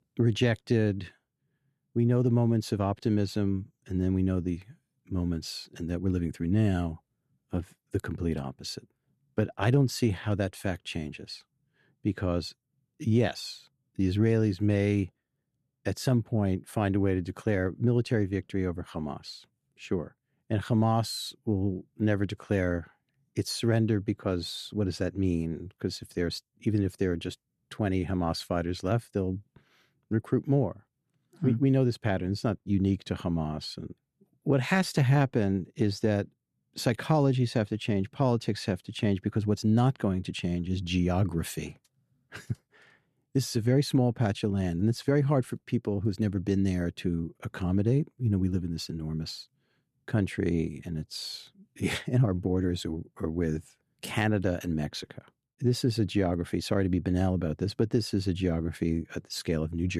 rejected. We know the moments of optimism and then we know the moments and that we're living through now of the complete opposite but i don't see how that fact changes because yes the israelis may at some point find a way to declare military victory over hamas sure and hamas will never declare its surrender because what does that mean because if there's even if there are just 20 hamas fighters left they'll recruit more we, we know this pattern. It's not unique to Hamas. And what has to happen is that psychologies have to change, politics have to change, because what's not going to change is geography. this is a very small patch of land, and it's very hard for people who's never been there to accommodate. You know, we live in this enormous country, and it's in our borders are, are with Canada and Mexico. This is a geography. Sorry to be banal about this, but this is a geography at the scale of New